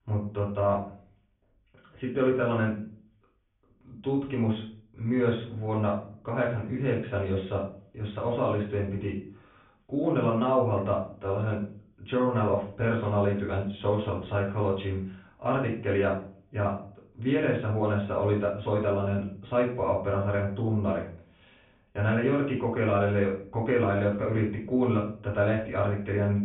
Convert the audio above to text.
Mutta tota, sitten oli tällainen. Tutkimus myös vuonna 1989, jossa, jossa osallistujien piti kuunnella nauhalta tällaisen Journal of Personality and Social Psychology artikkelia. Ja viereissä huoneessa oli soitellainen saippa operasarjan tunnari. Ja näille joillekin kokeilaille jo kokeilaille, jotka yritti kuunnella tätä lehtiartikkelia, niin